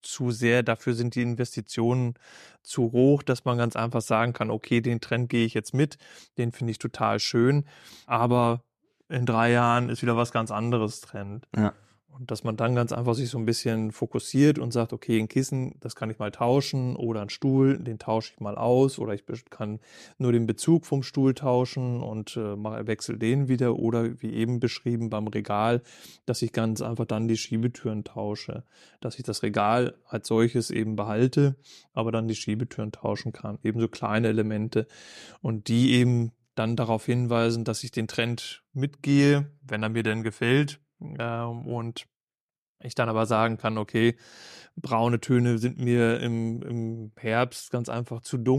zu sehr, dafür sind die Investitionen zu hoch, dass man ganz einfach sagen kann, okay, den Trend gehe ich jetzt mit, den finde ich total schön, aber in drei Jahren ist wieder was ganz anderes Trend. Ja. Und dass man dann ganz einfach sich so ein bisschen fokussiert und sagt, okay, ein Kissen, das kann ich mal tauschen. Oder ein Stuhl, den tausche ich mal aus. Oder ich kann nur den Bezug vom Stuhl tauschen und äh, wechsle den wieder. Oder wie eben beschrieben beim Regal, dass ich ganz einfach dann die Schiebetüren tausche. Dass ich das Regal als solches eben behalte, aber dann die Schiebetüren tauschen kann. Ebenso kleine Elemente. Und die eben dann darauf hinweisen, dass ich den Trend mitgehe, wenn er mir denn gefällt und ich dann aber sagen kann okay braune Töne sind mir im Herbst ganz einfach zu